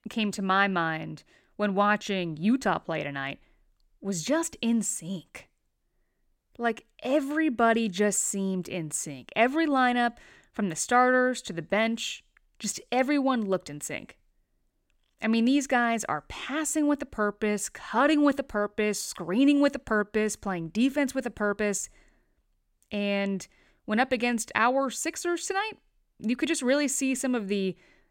came to my mind when watching utah play tonight was just in sync like everybody just seemed in sync. Every lineup from the starters to the bench, just everyone looked in sync. I mean, these guys are passing with a purpose, cutting with a purpose, screening with a purpose, playing defense with a purpose. And when up against our Sixers tonight, you could just really see some of the